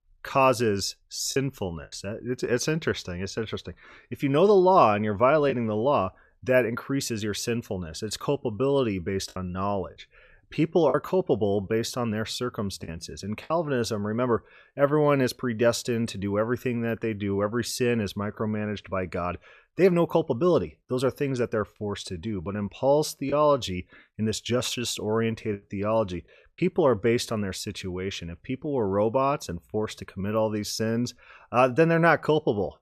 causes sinfulness. It's, it's interesting. It's interesting. If you know the law and you're violating the law, that increases your sinfulness. It's culpability based on knowledge. People are culpable based on their circumstances in Calvinism. Remember, everyone is predestined to do everything that they do. Every sin is micromanaged by God. They have no culpability. Those are things that they're forced to do. But in Paul's theology, in this justice-oriented theology, people are based on their situation. If people were robots and forced to commit all these sins, uh, then they're not culpable